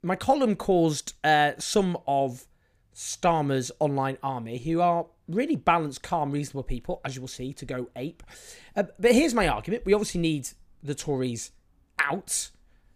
my column caused uh, some of starmer's online army who are really balanced calm reasonable people as you will see to go ape uh, but here's my argument we obviously need the tories out